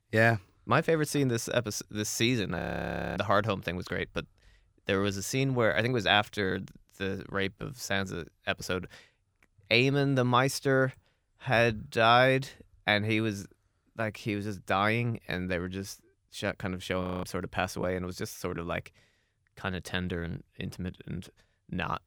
yeah my favorite scene this episode this season mean the hard home thing was great but there was a scene where i think it was after the rape of sansa episode Eamon the meister had died and he was like he was just dying, and they were just sh- kind of showing sort of pass away. And it was just sort of like kind of tender and intimate and not